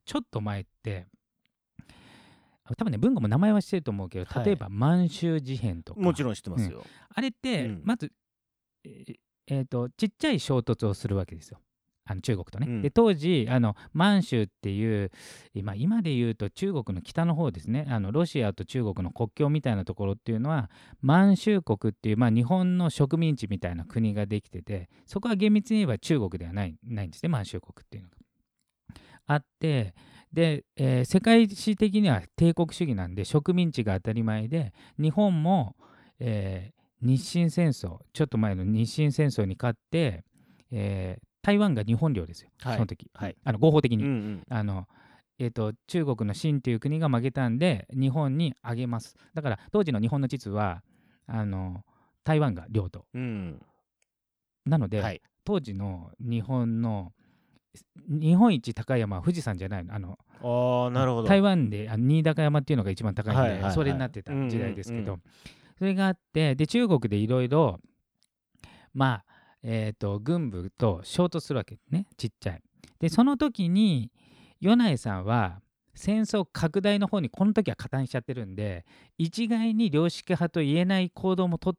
ちょっと前って多分ね文語も名前は知ってると思うけど、はい、例えば満州事変とかあれってまず、うんええー、とちっちゃい衝突をするわけですよ。あの中国とね、うん、で当時あの満州っていう、まあ、今で言うと中国の北の方ですねあのロシアと中国の国境みたいなところっていうのは満州国っていう、まあ、日本の植民地みたいな国ができててそこは厳密に言えば中国ではない,ないんですね満州国っていうのがあってで、えー、世界史的には帝国主義なんで植民地が当たり前で日本も、えー、日清戦争ちょっと前の日清戦争に勝って、えー台湾が日本領ですよ、はい、その時、はいあの。合法的に。うんうんあのえー、と中国の清という国が負けたんで、日本に上げます。だから、当時の日本の地図は、あの台湾が領土。うん、なので、はい、当時の日本の日本一高い山は富士山じゃないの。あの台湾で新高山っていうのが一番高いので、はいはいはい、それになってた時代ですけど、うんうん、それがあって、で中国でいろいろまあ、えー、と軍部と衝突するわけでねちちっちゃいでその時に米内さんは戦争拡大の方にこの時は加担しちゃってるんで一概に良識派といえない行動も取